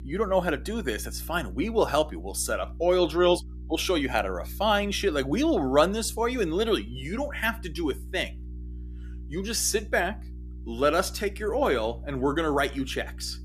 you don't know how to do this, that's fine, we will help you, we'll set up oil drills. We'll show you how to refine shit. Like we will run this for you. And literally, you don't have to do a thing. You just sit back, let us take your oil, and we're gonna write you checks.